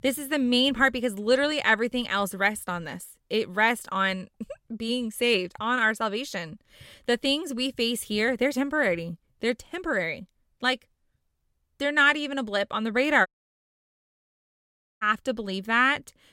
This is the main part because literally everything else rests on this. It rests on being saved, on our salvation. The things we face here, they're temporary. They're temporary. Like, they're not even a blip on the radar. have to believe that